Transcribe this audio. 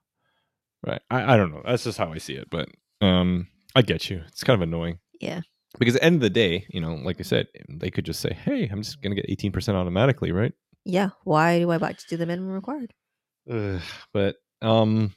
Right. I, I don't know. That's just how I see it. But um, I get you. It's kind of annoying. Yeah. Because at the end of the day, you know, like I said, they could just say, hey, I'm just going to get 18% automatically, right? Yeah. Why do I have to do the minimum required? Ugh. But um,